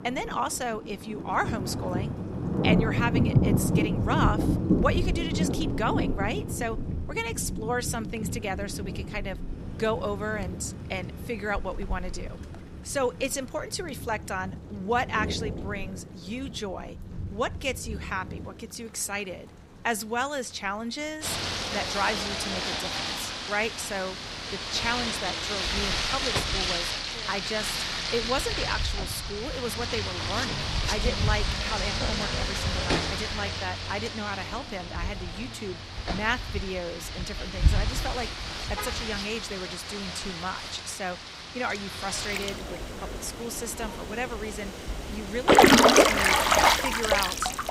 And then also, if you are homeschooling, and you're having it, it's getting rough what you could do to just keep going right so we're going to explore some things together so we can kind of go over and and figure out what we want to do so it's important to reflect on what actually brings you joy what gets you happy what gets you excited as well as challenges that drives you to make a difference right so the challenge that drove me in public school was i just it wasn't the actual school. It was what they were learning. I didn't like how they had homework every single night. I didn't like that I didn't know how to help him. I had to YouTube math videos and different things. And I just felt like at such a young age, they were just doing too much. So, you know, are you frustrated with the public school system for whatever reason? You really want to figure out